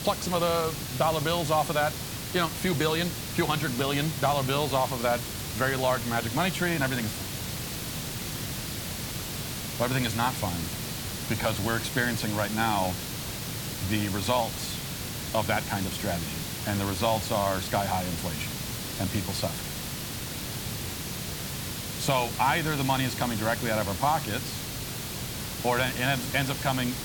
pluck some of the dollar bills off of that, you know, few billion, few hundred billion dollar bills off of that very large magic money tree, and everything is fine. Well, everything is not fine because we're experiencing right now the results of that kind of strategy. And the results are sky high inflation and people suffer. So either the money is coming directly out of our pockets or it ends up coming